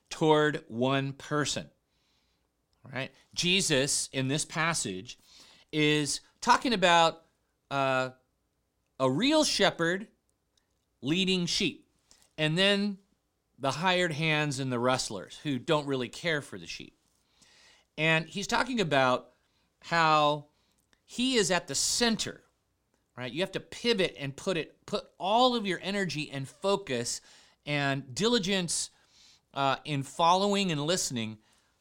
toward one person. right Jesus in this passage is talking about uh, a real shepherd leading sheep and then the hired hands and the rustlers who don't really care for the sheep. And he's talking about how he is at the center. Right? you have to pivot and put it put all of your energy and focus and diligence uh, in following and listening